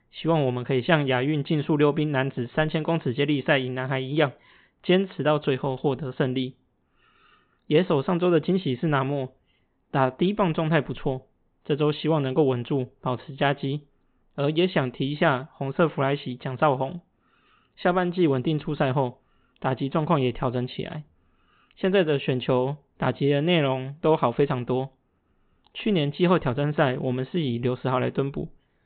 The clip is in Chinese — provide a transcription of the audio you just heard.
希望我们可以像亚运竞速溜冰男子三千公尺接力赛银男孩一样，坚持到最后获得胜利。野手上周的惊喜是拿莫打低棒状态不错，这周希望能够稳住，保持夹击。而也想提一下红色弗莱喜蒋兆宏，下半季稳定出赛后，打击状况也调整起来。现在的选球打击的内容都好非常多。去年季后挑战赛，我们是以刘十豪来蹲补